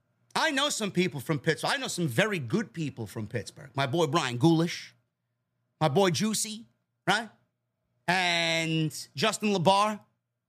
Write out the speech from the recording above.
I know some people from Pittsburgh. I know some very good people from Pittsburgh. my boy Brian Ghoulish, my boy juicy, right? And Justin Labar,